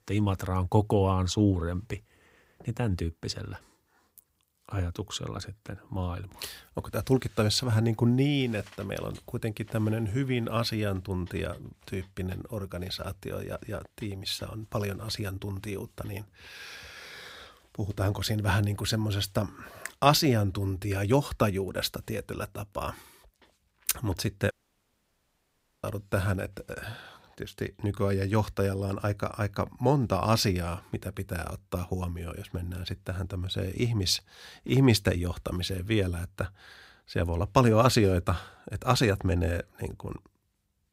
imatra on kokoaan suurempi, niin tämän tyyppisellä ajatuksella sitten maailma. Onko tämä tulkittavissa vähän niin, kuin niin että meillä on kuitenkin tämmöinen hyvin asiantuntijatyyppinen organisaatio ja, ja tiimissä on paljon asiantuntijuutta, niin puhutaanko siinä vähän niin kuin semmoisesta asiantuntijajohtajuudesta tietyllä tapaa, mutta sitten suhtaudut tähän, että Tietysti nykyajan johtajalla on aika, aika monta asiaa, mitä pitää ottaa huomioon, jos mennään sitten tähän tämmöiseen ihmis, ihmisten johtamiseen vielä, että siellä voi olla paljon asioita, että asiat menee niin kuin